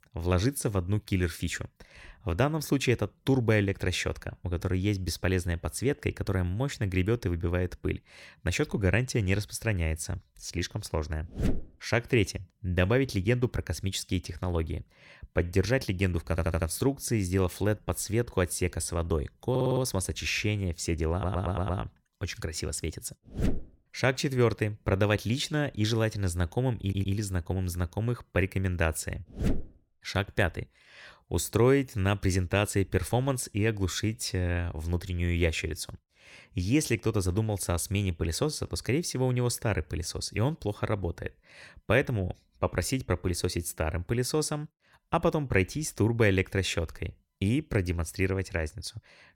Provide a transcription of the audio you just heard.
Вложиться в одну киллер-фичу. В данном случае это турбоэлектрощетка, у которой есть бесполезная подсветка и которая мощно гребет и выбивает пыль. На щетку гарантия не распространяется. Слишком сложная. Шаг третий. Добавить легенду про космические технологии. Поддержать легенду в конструкции, сделав LED подсветку отсека с водой. Космос, очищение, все дела. Очень красиво светится. Шаг четвертый. Продавать лично и желательно знакомым или знакомым знакомых по рекомендации. Шаг пятый. Устроить на презентации перформанс и оглушить внутреннюю ящерицу. Если кто-то задумался о смене пылесоса, то, скорее всего, у него старый пылесос и он плохо работает. Поэтому попросить пропылесосить старым пылесосом, а потом пройтись турбоэлектрощеткой и продемонстрировать разницу.